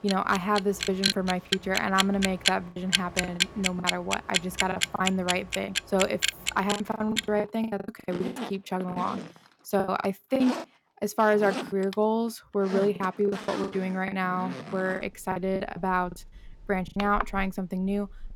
you know, I have this vision for my future and I'm gonna make that vision happen no matter what. I just gotta find the right thing. So if I haven't found the right thing, that's okay. We just keep chugging along. So, I think as far as our career goals, we're really happy with what we're doing right now. We're excited about branching out, trying something new.